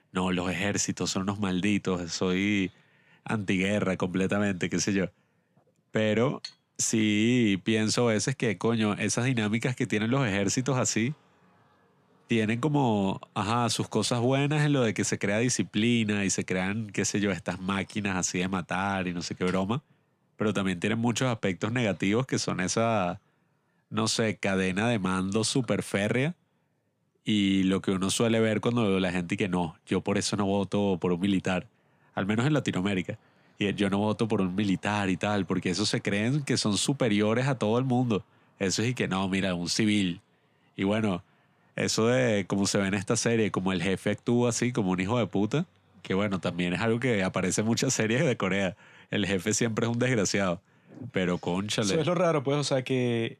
no, los ejércitos son unos malditos soy antiguerra completamente, qué sé yo pero sí pienso a veces que coño, esas dinámicas que tienen los ejércitos así tienen como, ajá, sus cosas buenas en lo de que se crea disciplina y se crean, qué sé yo, estas máquinas así de matar y no sé qué broma pero también tienen muchos aspectos negativos que son esa, no sé cadena de mando súper férrea y lo que uno suele ver cuando veo la gente y que no, yo por eso no voto por un militar. Al menos en Latinoamérica. Y yo no voto por un militar y tal, porque esos se creen que son superiores a todo el mundo. Eso es y que no, mira, un civil. Y bueno, eso de cómo se ve en esta serie, como el jefe actúa así, como un hijo de puta. Que bueno, también es algo que aparece en muchas series de Corea. El jefe siempre es un desgraciado. Pero concha le. Eso es lo raro, pues, o sea, que.